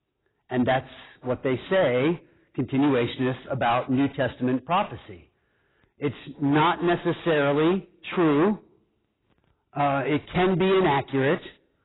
And that's what they say, continuationists, about New Testament prophecy. It's not necessarily true, uh, it can be inaccurate,